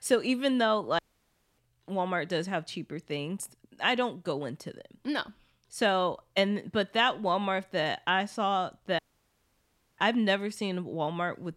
So even though like Walmart does have cheaper things, I don't go into them. No. So, and, but that Walmart that I saw that I've never seen a Walmart